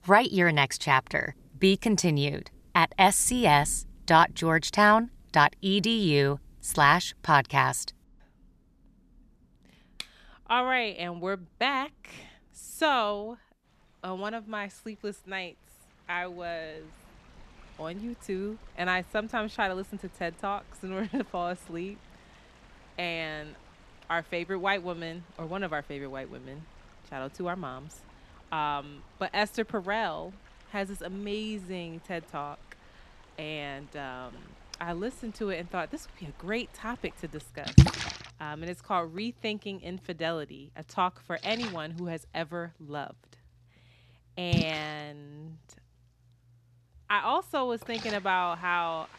Write your next chapter, Be Continued, at scs.georgetown.edu slash podcast. All right, and we're back. So, on uh, one of my sleepless nights, I was on YouTube, and I sometimes try to listen to TED Talks in order to fall asleep. And our favorite white woman, or one of our favorite white women, shout out to our moms. Um, but Esther Perel has this amazing TED Talk, and um, I listened to it and thought this would be a great topic to discuss. Um, and it's called Rethinking Infidelity, a talk for anyone who has ever loved. And I also was thinking about how